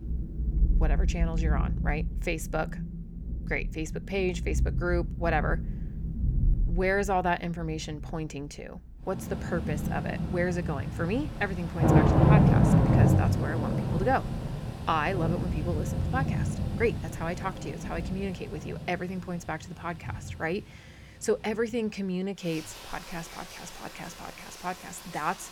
whatever channels you're on, right? Facebook, great. Facebook page, Facebook group, whatever. Where is all that information pointing to? What's the purpose of it? Where is it going? For me? Everything points back to the podcast because that's where I want people to go. I love it when people listen to the podcast. Great. That's how I talk to you. It's how I communicate with you. Everything points back to the podcast, right? So everything communicates podcast, podcast, podcast, podcast, podcast. That's